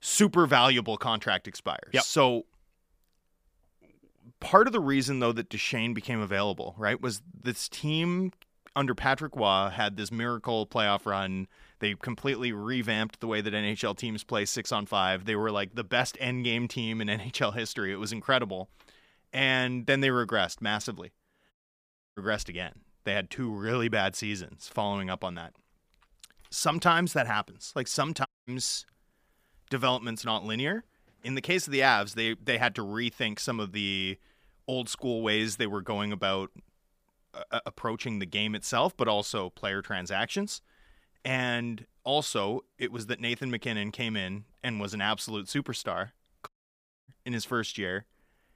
super valuable contract expires. Yep. So part of the reason, though, that DeShane became available, right, was this team under Patrick Waugh had this miracle playoff run – they completely revamped the way that NHL teams play six on five. They were like the best end game team in NHL history. It was incredible. And then they regressed massively. regressed again. They had two really bad seasons following up on that. Sometimes that happens. Like sometimes development's not linear. In the case of the Avs, they, they had to rethink some of the old school ways they were going about a- approaching the game itself, but also player transactions. And also, it was that Nathan McKinnon came in and was an absolute superstar, Calder in his first year,